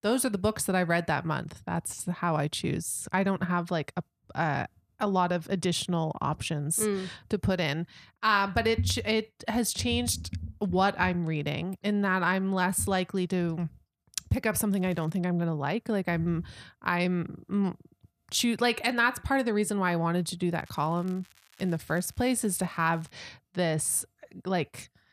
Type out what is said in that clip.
Those are the books that I read that month. That's how I choose. I don't have like a uh, a lot of additional options mm. to put in, uh, but it it has changed what I'm reading in that I'm less likely to pick up something I don't think I'm gonna like. Like I'm I'm choose like, and that's part of the reason why I wanted to do that column in the first place is to have this like